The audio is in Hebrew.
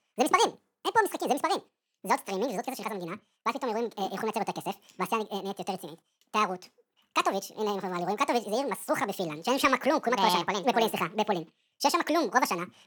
זה מספרים. אין פה משחקים, זה מספרים. זה עוד סטרימינג וזה עוד כסף שנכנס למדינה, ואז פתאום אירועים אה, יכולים לייצר יותר כסף, והעשייה נהיית יותר רצינית. תיירות, קטוביץ', הנה אם אנחנו מדברים לראות אירועים, קטוביץ' זה עיר מסרוכה בפילאן, שאין שם כלום כמעט כל, כל השנה. בפולין. בפולין, סליחה, בפולין. שאין שם כלום רוב השנה,